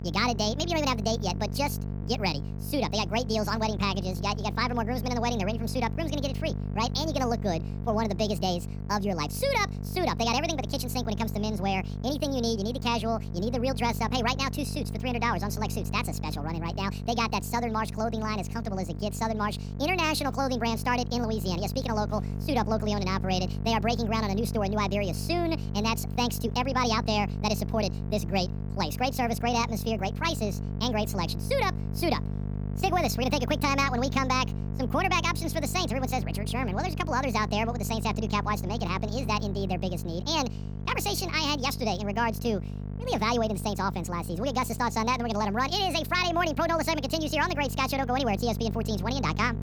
You got a date. Maybe you don't even have the date yet, but just get ready. Suit up. They got great deals on wedding packages. You got you got five or more groomsmen in the wedding. They're ready from suit up. Grooms going to get it free, right? And you're going to look good for one of the biggest days. Love your life suit up, suit up. They got everything but the kitchen sink when it comes to menswear. Anything you need, you need the casual, you need the real dress up. Hey, right now, two suits for $300 on select suits that's a special run in right now. They got that Southern Marsh clothing line as comfortable as it gets. Southern Marsh, international clothing brand, started in Louisiana. Yes, speaking of local. Suit up, locally owned and operated. They are breaking ground on a new store in New Iberia soon, and that's thanks to everybody out there that has supported this great place. Great service, great atmosphere, great prices, and great selection. Suit up, suit up. Stick with us. We're going to take a quick time out when we come back. Some quarterback options for the Saints. Everyone says Richard Sherman. Well, there's a couple others out there. What would the Saints have to do cap wise to make it happen? Is that indeed their biggest need? And conversation I had yesterday in regards to really evaluating the Saints' offense last season. We'll get Gus's thoughts on that, and then we're going to let him run. It is a Friday morning. Pro NOLA segment continues here on The Great Scott Show. Don't go anywhere. It's ESPN1420 and .com.